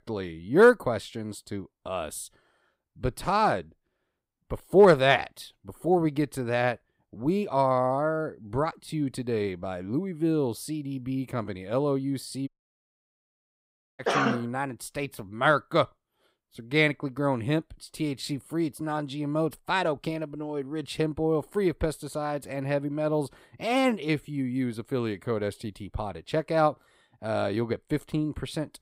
Your questions to us. But Todd, before that, before we get to that, we are brought to you today by Louisville C D B Company, L O U C manufactured in the United States of America. It's organically grown hemp. It's THC free. It's non GMO. It's phytocannabinoid rich hemp oil, free of pesticides and heavy metals. And if you use affiliate code STTPOD at checkout, uh, you'll get